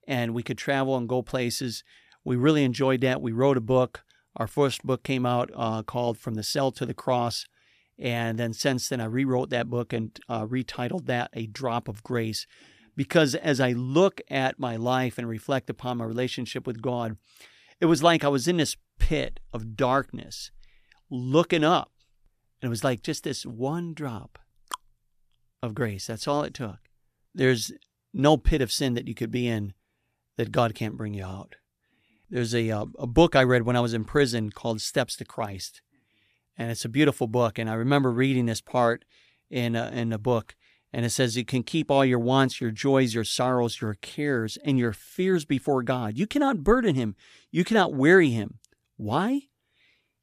and we could travel and go places. We really enjoyed that. We wrote a book. Our first book came out uh, called From the Cell to the Cross. And then since then, I rewrote that book and uh, retitled that A Drop of Grace. Because as I look at my life and reflect upon my relationship with God, it was like I was in this pit of darkness looking up. And it was like just this one drop of grace. That's all it took. There's no pit of sin that you could be in that God can't bring you out there's a, a book i read when i was in prison called steps to christ and it's a beautiful book and i remember reading this part in the in book and it says you can keep all your wants your joys your sorrows your cares and your fears before god you cannot burden him you cannot weary him why